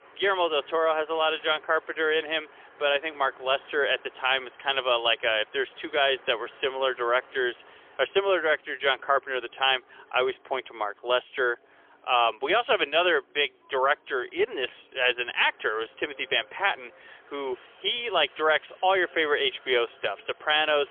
guillermo del toro has a lot of john carpenter in him but i think mark lester at the time is kind of a like a, if there's two guys that were similar directors or similar director john carpenter at the time i always point to mark lester um, we also have another big director in this as an actor it was Timothy Van Patten who he like directs all your favorite HBO stuff Sopranos,